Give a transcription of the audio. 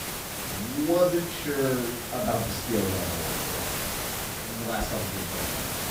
Wasn't sure about the skill level. Yeah. In the last couple of games, you're like, oh,